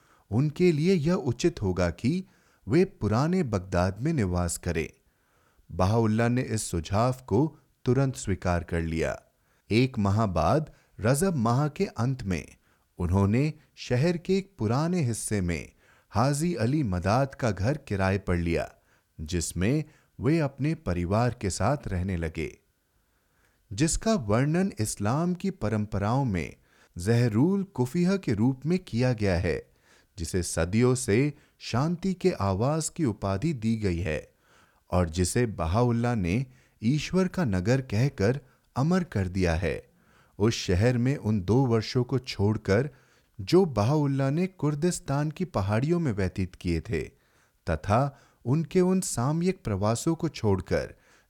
उनके लिए यह उचित होगा कि वे पुराने बगदाद में निवास करें बाहुल्ला ने इस सुझाव को तुरंत स्वीकार कर लिया एक माह बाद रजब माह के अंत में उन्होंने शहर के एक पुराने हिस्से में हाजी अली मदाद का घर किराए लिया, जिसमें वे अपने परिवार के साथ रहने लगे। जिसका वर्णन इस्लाम की परंपराओं में जहरुल कुफिह के रूप में किया गया है जिसे सदियों से शांति के आवाज की उपाधि दी गई है और जिसे बहाउुल्ला ने ईश्वर का नगर कहकर अमर कर दिया है उस शहर में उन दो वर्षों को छोड़कर जो बाहुल्ला ने कुर्दिस्तान की पहाड़ियों में व्यतीत किए थे तथा उनके उन सामयिक प्रवासों को छोड़कर